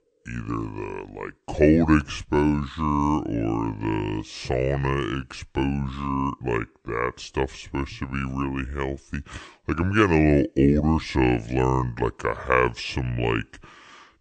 either the like cold exposure or the sauna exposure, like that stuff's supposed to be really healthy. Like, I'm getting a little older, so I've learned like I have some like